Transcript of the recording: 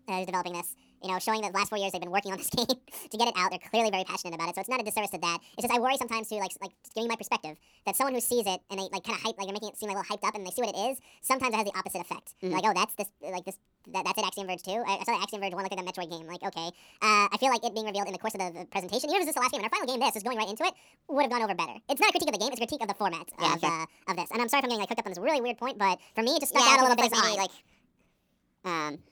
uh, who's developing this, you know, showing that the last four years they've been working on this game to get it out. They're clearly very passionate about it. So it's not a disservice to that. It's just I worry sometimes to, like, like just giving you my perspective, that someone who sees it and they, like, kind of hype, like they're making it seem like a little hyped up and they see what it is, sometimes it has the opposite effect. Mm-hmm. Like, oh, that's this, like, this that that's it axiom verge 2 I, I saw that axiom verge 1 looked like that metroid game like okay uh i feel like it being revealed in the course of the, the presentation even if it's just the last game and our final game this is going right into it would have gone over better it's not a critique of the game it's a critique of the format of yeah, sure. uh, of this and i'm sorry if i'm getting like hooked up on this really weird point but for me it just stuck yeah, out a little it's bit like as odd like um